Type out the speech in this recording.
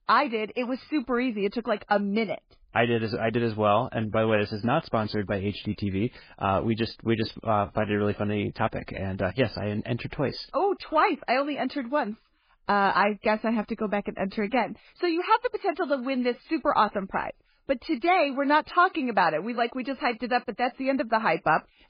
I did. It was super easy. It took like a minute. I did as I did as well, and by the way, this is not sponsored by HDTV. Uh, we just we just uh, find it a really funny topic, and uh, yes, I entered twice. Oh, twice! I only entered once. Uh, I guess I have to go back and enter again. So you have the potential to win this super awesome prize. But today we're not talking about it. We like we just hyped it up, but that's the end of the hype up.